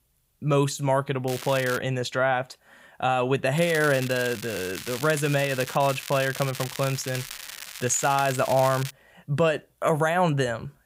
most marketable player in this draft uh, with the hair and the the the resume of the college player coming from Clemson the size the arm, but around them